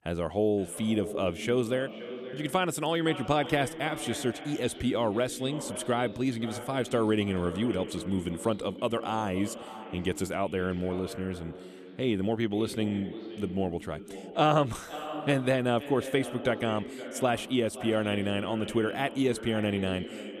has our whole feed of, of shows there. But you can find us on all your major podcast apps. Just search ESPR Wrestling. Subscribe, please, and give us a five-star rating and a review. It helps us move in front of other eyes and gets us out there and more listeners. And, hey, the more people listening, the more we'll try. Um, And then, uh, of course, Facebook.com slash ESPR99 on the Twitter at ESPR99